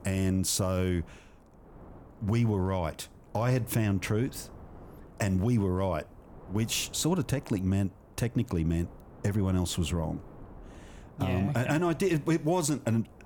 and so we were right i had found truth and we were right which sort of technically meant technically meant everyone else was wrong yeah. um, and i did it wasn't and